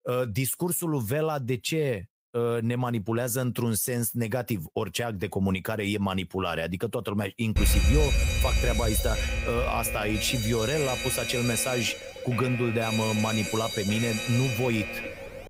discursul lui Vela de ce ne manipulează într-un sens negativ. Orice act de comunicare e manipulare. Adică toată lumea, inclusiv eu fac treaba asta, asta aici și Viorel a pus acel mesaj cu gândul de a mă manipula pe mine. Nu voit.